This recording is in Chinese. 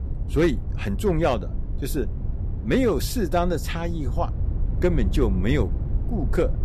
所以很重要的就是没有适当的差异化，根本就没有顾客